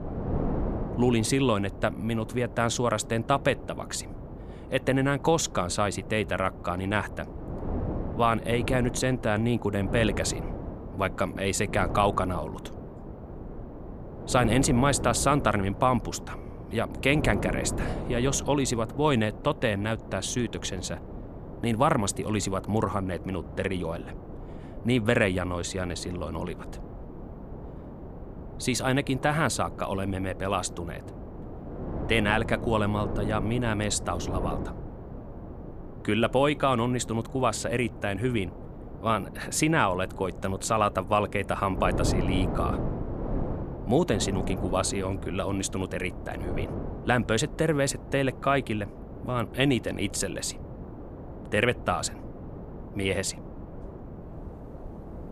Luulin silloin, että minut vietään suorasteen tapettavaksi, etten enää koskaan saisi teitä rakkaani nähtä, vaan ei käynyt sentään niin kuin en pelkäsin, vaikka ei sekään kaukana ollut. Sain ensin maistaa santarmin pampusta ja kenkänkärestä, ja jos olisivat voineet toteen näyttää syytöksensä, niin varmasti olisivat murhanneet minut terijoelle. Niin verenjanoisia ne silloin olivat. Siis ainakin tähän saakka olemme me pelastuneet. Te nälkäkuolemalta kuolemalta ja minä mestauslavalta. Kyllä poika on onnistunut kuvassa erittäin hyvin, vaan sinä olet koittanut salata valkeita hampaitasi liikaa. Muuten sinukin kuvasi on kyllä onnistunut erittäin hyvin. Lämpöiset terveiset teille kaikille, vaan eniten itsellesi. Tervettaa sen, miehesi.